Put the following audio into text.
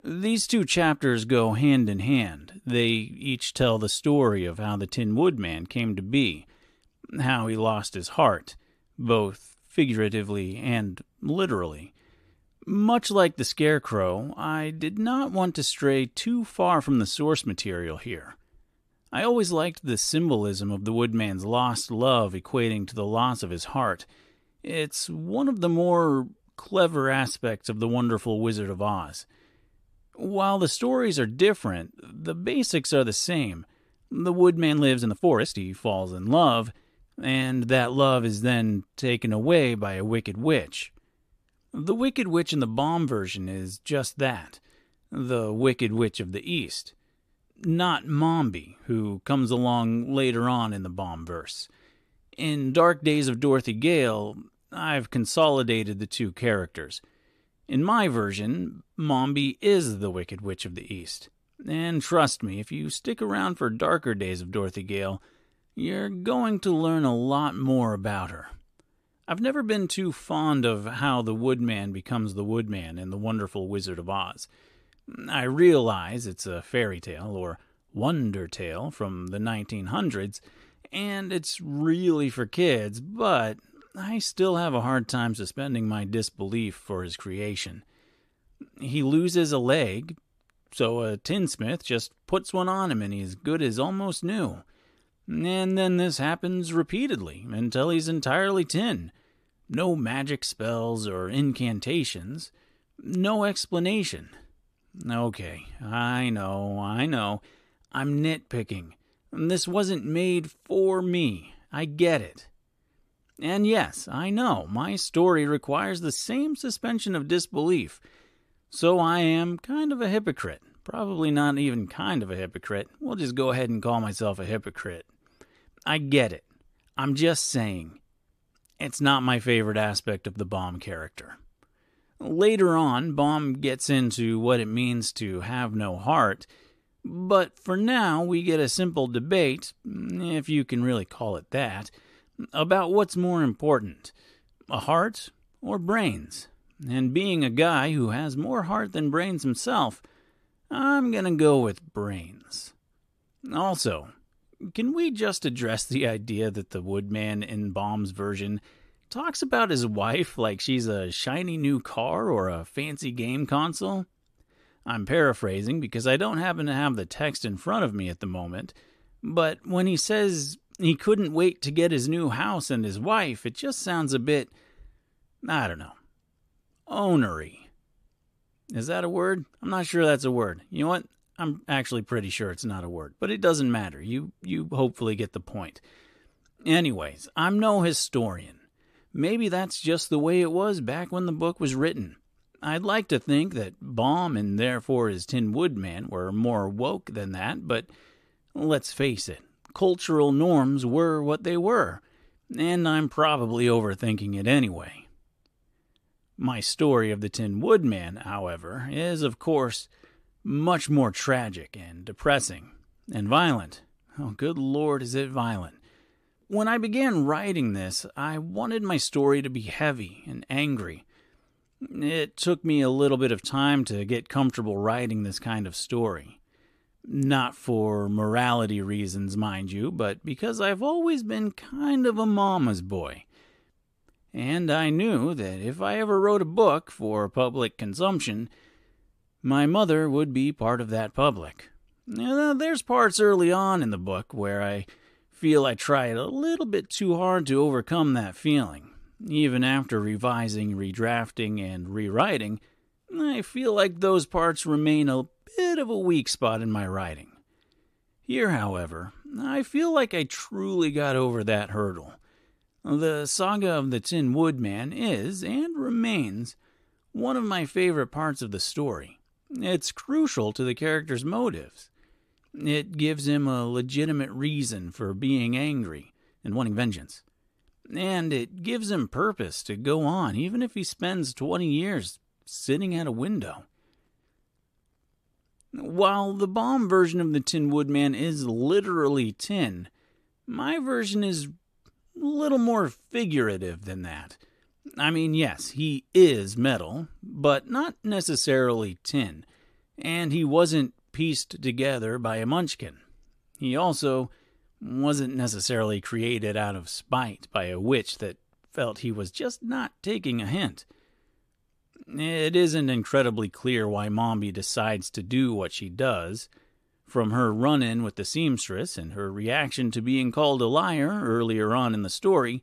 These two chapters go hand in hand. They each tell the story of how the Tin Woodman came to be, how he lost his heart, both figuratively and literally. Much like the Scarecrow, I did not want to stray too far from the source material here. I always liked the symbolism of the Woodman's lost love equating to the loss of his heart. It's one of the more clever aspects of the wonderful Wizard of Oz. While the stories are different, the basics are the same. The Woodman lives in the forest, he falls in love, and that love is then taken away by a wicked witch. The wicked witch in the bomb version is just that, the wicked witch of the east, not Mombi who comes along later on in the bomb verse. In Dark Days of Dorothy Gale, I've consolidated the two characters. In my version, Mombi is the wicked witch of the east. And trust me, if you stick around for Darker Days of Dorothy Gale, you're going to learn a lot more about her. I've never been too fond of How the Woodman Becomes the Woodman in The Wonderful Wizard of Oz. I realize it's a fairy tale or wonder tale from the 1900s, and it's really for kids, but I still have a hard time suspending my disbelief for his creation. He loses a leg, so a tinsmith just puts one on him and he's good as almost new. And then this happens repeatedly until he's entirely tin. No magic spells or incantations. No explanation. Okay, I know, I know. I'm nitpicking. This wasn't made for me. I get it. And yes, I know. My story requires the same suspension of disbelief. So I am kind of a hypocrite. Probably not even kind of a hypocrite. We'll just go ahead and call myself a hypocrite. I get it. I'm just saying. It's not my favorite aspect of the Bomb character. Later on, Baum gets into what it means to have no heart, but for now, we get a simple debate, if you can really call it that, about what's more important a heart or brains. And being a guy who has more heart than brains himself, I'm gonna go with brains. Also, can we just address the idea that the woodman in Baum's version talks about his wife like she's a shiny new car or a fancy game console? I'm paraphrasing because I don't happen to have the text in front of me at the moment, but when he says he couldn't wait to get his new house and his wife, it just sounds a bit. I don't know. Ownery. Is that a word? I'm not sure that's a word. You know what? I'm actually pretty sure it's not a word, but it doesn't matter. You you hopefully get the point. Anyways, I'm no historian. Maybe that's just the way it was back when the book was written. I'd like to think that Baum and therefore his Tin Woodman were more woke than that, but let's face it, cultural norms were what they were, and I'm probably overthinking it anyway. My story of the Tin Woodman, however, is of course. Much more tragic and depressing and violent. Oh, good Lord, is it violent. When I began writing this, I wanted my story to be heavy and angry. It took me a little bit of time to get comfortable writing this kind of story. Not for morality reasons, mind you, but because I've always been kind of a mama's boy. And I knew that if I ever wrote a book for public consumption, my mother would be part of that public. Now, there's parts early on in the book where I feel I tried a little bit too hard to overcome that feeling. Even after revising, redrafting, and rewriting, I feel like those parts remain a bit of a weak spot in my writing. Here, however, I feel like I truly got over that hurdle. The Saga of the Tin Woodman is, and remains, one of my favorite parts of the story. It's crucial to the character's motives. It gives him a legitimate reason for being angry and wanting vengeance. And it gives him purpose to go on even if he spends 20 years sitting at a window. While the bomb version of The Tin Woodman is literally tin, my version is a little more figurative than that. I mean, yes, he is metal, but not necessarily tin. And he wasn't pieced together by a munchkin. He also wasn't necessarily created out of spite by a witch that felt he was just not taking a hint. It isn't incredibly clear why Mombi decides to do what she does. From her run in with the seamstress and her reaction to being called a liar earlier on in the story,